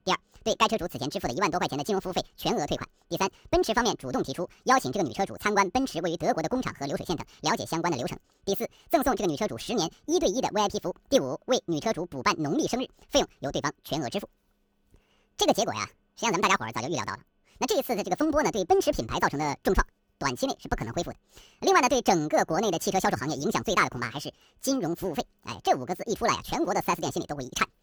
；第二，对该车主此前支付的一万多块钱的金融服务费全额退款。第三，奔驰方面主动提出邀请这个女车主参观奔驰位于德国的工厂和流水线等，了解相关的流程。第四，赠送这个女车主十年一对一的 VIP 服务。第五，为女车主补办农历生日，费用由对方全额支付。这个结果呀，实际上咱们大家伙儿早就预料到了。那这一次的这个风波呢，对奔驰品牌造成的重创。短期内是不可能恢复的。另外呢，对整个国内的汽车销售行业影响最大的恐怕还是金融服务费。哎，这五个字一出来呀、啊，全国的四 S 店心里都会一颤